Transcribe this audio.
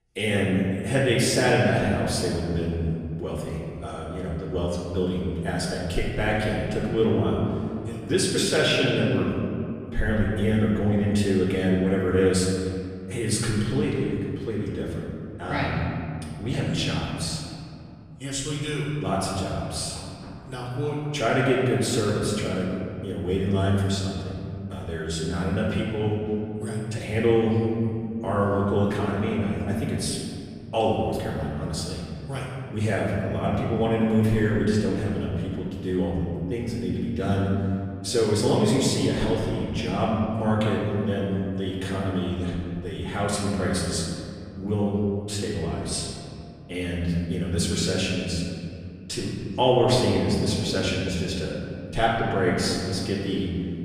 and yep. had they sat in that house, they would have been wealthy. Uh, you know, the wealth-building aspect kicked back in. it took a little while. Yeah. this recession that we're apparently in or going into again, whatever it is. Is completely completely different. Um, right. we have jobs. Yes, we do. Lots of jobs. Knock wood. Try to get good service. Try to you know wait in line for something. Uh, there's not enough people. Right. To handle our local economy, and I I think it's all of North Carolina, honestly. Right. We have a lot of people wanting to move here. We just don't have enough people to do all the things that need to be done. So as long as you see a healthy job market then the economy the, the housing prices will stabilize. And you know this recession is to all we're seeing is this recession is just a tap the brakes let's get the